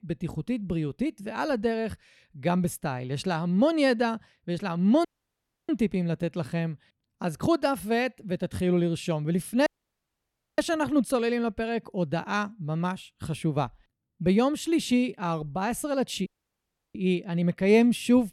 בטיחותית, בריאותית, ועל הדרך, גם בסטייל. יש לה המון ידע ויש לה המון טיפים לתת לכם, אז קחו דף ועט ותתחילו לרשום. ולפני שאנחנו צוללים לפרק, הודעה ממש חשובה. ביום שלישי, ה-14 לתשיעי, אני מקיים שוב